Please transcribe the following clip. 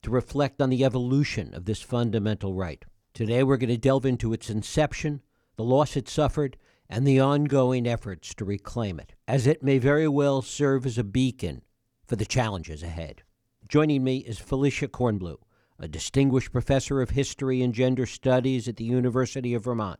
to reflect on the evolution of this fundamental right. Today, we're going to delve into its inception, the loss it suffered and the ongoing efforts to reclaim it as it may very well serve as a beacon for the challenges ahead joining me is felicia cornblue a distinguished professor of history and gender studies at the university of